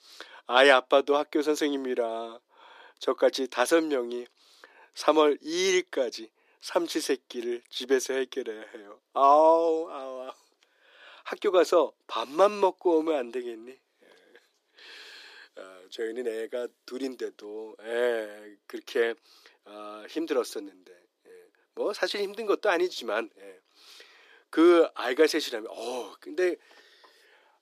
아이 아빠도 학교 선생님이라 저까지 다섯 명이 3월 2일까지 삼시 새끼를 집에서 해결해야 해요. 아우, 아우 아우 학교 가서 밥만 먹고 오면 안 되겠니? 어, 저희는 애가 둘인데도 예, 그렇게 어 힘들었었는데. 예. 뭐 사실 힘든 것도 아니지만 예. 그 아이가 셋이라면 어, 근데